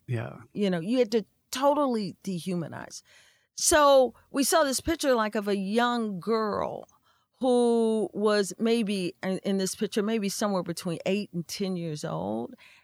yeah you know you had to totally dehumanize so we saw this picture like of a young girl who was maybe in this picture maybe somewhere between 8 and 10 years old